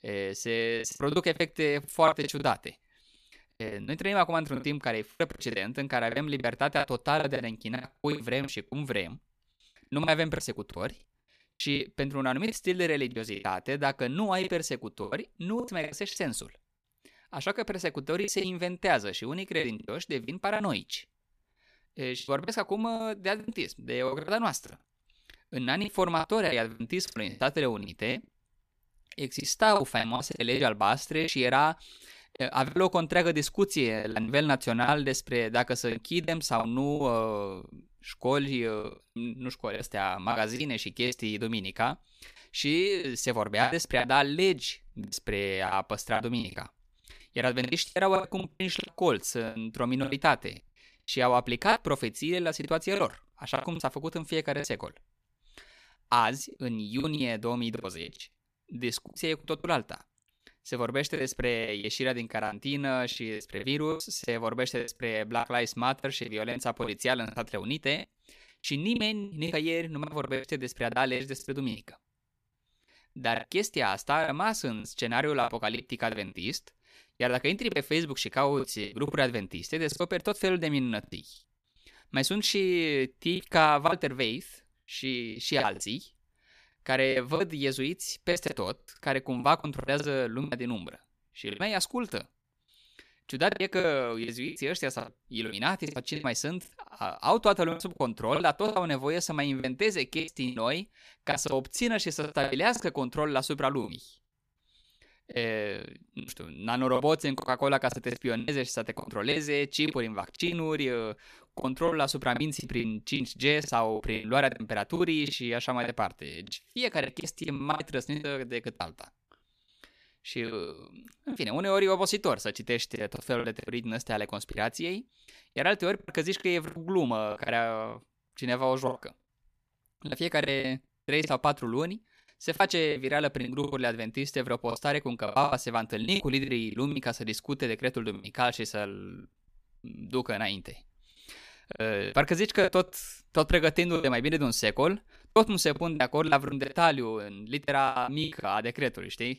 Se, se produc efecte foarte ciudate. E, noi trăim acum într-un timp care e fără precedent, în care avem libertatea totală de a ne închina cui vrem și cum vrem. Nu mai avem persecutori și pentru un anumit stil de religiozitate, dacă nu ai persecutori, nu îți mai găsești sensul. Așa că persecutorii se inventează și unii credincioși devin paranoici și vorbesc acum de adventism, de o grada noastră. În anii formatori ai adventismului în Statele Unite, existau faimoasele legi albastre și era, avea loc o întreagă discuție la nivel național despre dacă să închidem sau nu școli, nu școli astea, magazine și chestii duminica și se vorbea despre a da legi despre a păstra duminica. Iar adventiștii erau oarecum prinși la colț, într-o minoritate, și au aplicat profețiile la situația lor, așa cum s-a făcut în fiecare secol. Azi, în iunie 2020, discuția e cu totul alta. Se vorbește despre ieșirea din carantină și despre virus, se vorbește despre Black Lives Matter și violența polițială în Statele Unite, și nimeni nicăieri nu mai vorbește despre a da legi despre Duminică. Dar chestia asta a rămas în scenariul apocaliptic adventist. Iar dacă intri pe Facebook și cauți grupuri adventiste, descoperi tot felul de minunății. Mai sunt și tipi ca Walter Veith și, și alții, care văd iezuiți peste tot, care cumva controlează lumea din umbră. Și lumea îi ascultă. Ciudat e că iezuiții ăștia sau iluminatii sau cine mai sunt, au toată lumea sub control, dar tot au nevoie să mai inventeze chestii noi ca să obțină și să stabilească controlul asupra lumii. E, nu știu, nanoroboți în Coca-Cola ca să te spioneze și să te controleze, chipuri în vaccinuri, controlul asupra minții prin 5G sau prin luarea temperaturii și așa mai departe. Deci fiecare chestie mai trăsnită decât alta. Și, în fine, uneori e obositor să citește tot felul de teorii din astea ale conspirației, iar alteori parcă zici că e vreo glumă care cineva o joacă. La fiecare 3 sau 4 luni, se face virală prin grupurile adventiste vreo postare cu că papa se va întâlni cu liderii lumii ca să discute decretul duminical și să-l ducă înainte. E, parcă zici că tot, tot pregătindu-l de mai bine de un secol, tot nu se pun de acord la vreun detaliu în litera mică a decretului, știi?